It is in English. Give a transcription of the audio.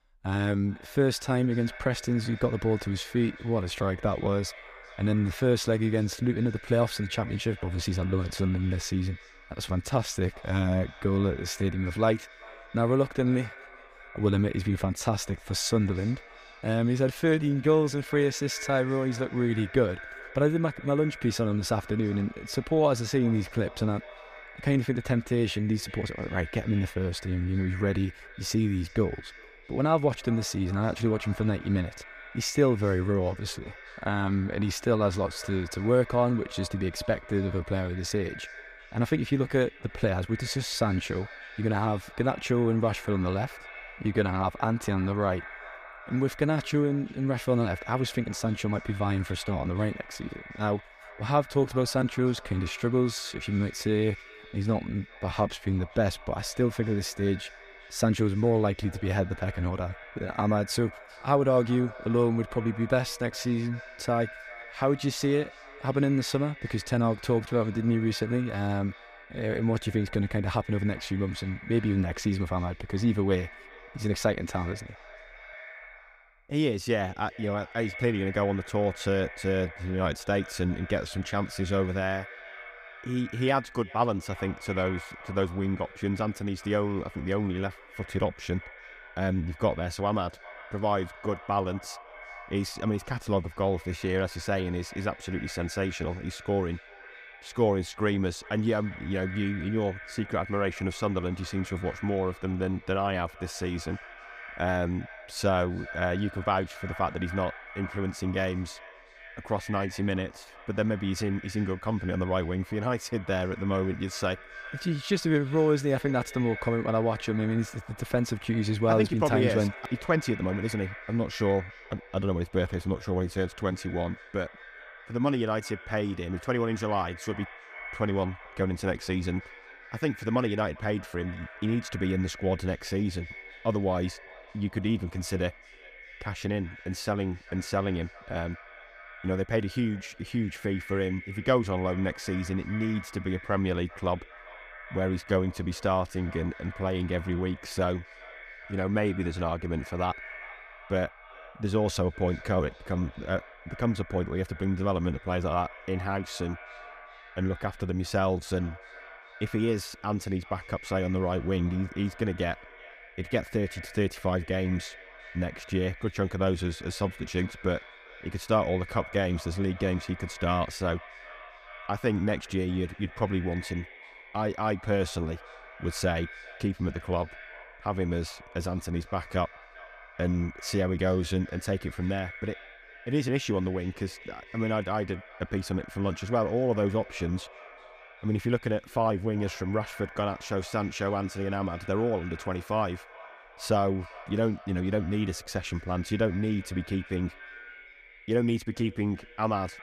Um, first time against Preston's, he got the ball to his feet, what a strike that was. And then the first leg against Luton at the playoffs in the Championship, obviously he's had loan at Sunderland this season. That was a fantastic uh, goal at the Stadium of Light. Now reluctantly, I will admit he's been fantastic for Sunderland. Um, he's had 13 goals and 3 assists, Tyrone, he's looked really good. But I did my, my lunch piece on him this afternoon and supporters are seeing these clips and I, I kind of think the temptation, these supporters are oh, right, get him in the first team, you know, he's ready, you see these goals. But when I've watched him this season, I actually watch him for 90 minutes, he's still very raw, obviously. Um, and he still has lots to, to work on, which is to be expected of a player of this age. And I think if you look at the players, with the Sancho, you're going to have Gnaccio and Rashford on the left, you're going to have Antony on the right. And with Ganacho and, and Rafael on the left, I was thinking Sancho might be vying for a start on the right next season. Now, we have talked about Sancho's kind of struggles, if you might say. He's not perhaps been the best, but I still think at this stage, Sancho's more likely to be ahead of the peck and order than Ahmad. So I would argue, alone, would probably be best next season. Ty, how would you see it happening in the summer? Because Ten Hag talked about it, didn't he, recently? Um, and what do you think is going to kind of happen over the next few months and maybe even next season with Ahmad? Because either way, he's an exciting talent, isn't he? He is, yeah, you know, he's clearly going to go on the tour to, to the United States and, and get some chances over there. He he adds good balance, I think, to those to those wing options. Anthony's the only, I think, the only left-footed option, um you've got there. So Ahmad provides good balance. He's, I mean, his catalogue of golf this year, as you're saying, is is absolutely sensational. He's scoring, scoring screamers, and yeah, you know, you, in your secret admiration of Sunderland, you seem to have watched more of them than than I have this season, um. So, uh, you can vouch for the fact that he's not influencing games across 90 minutes, but then maybe he's in he's in good company on the right wing for United there at the moment, you'd say. He's just a bit raw, isn't he? I think that's the more common when I watch him. I mean, he's the defensive cues as well. I think he probably is. When- he's 20 at the moment, isn't he? I'm not sure. I, I don't know what his birthday is. I'm not sure when he turns 21. But for the money United paid him, he's 21 in July, so he'll be 21 going into next season. I think for the money United paid for him, he needs to be in the squad next season. Otherwise, you could even consider cashing in and selling and selling him. Um, you know, they paid a huge, huge fee for him. If he goes on loan next season, it needs to be a Premier League club where he's going to be starting and, and playing every week. So, you know, maybe there's an argument for that. But there's also a point, Coe, become, there uh, comes a point where you have to bring the development of players like that in house and, and look after them yourselves. And if he is Anthony's backup, say, on the right wing, he, he's going to get. He'd get thirty to thirty-five games next year, a good chunk of those as, as substitutes, but he could start all the cup games. There's league games he could start. So I think next year you'd you'd probably want him. I I personally would say keep him at the club, have him as, as Anthony's backup, and see how he goes and, and take it from there. But it, it is an issue on the wing, because I mean I, I did a piece on it for lunch as well. All of those options I mean, if you're looking at five wingers from Rashford, Gonacho, Sancho, Anthony, and Ahmad, they're all under 25. So you don't, you know, you don't need a succession plan. So you don't need to be keeping, you don't need to be keeping Ahmad